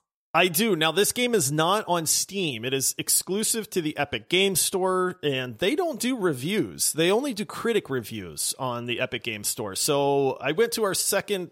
I do now. This game is not on Steam. It is exclusive to the Epic Game Store, and they don't do reviews. They only do critic reviews on the Epic Game Store. So I went to our second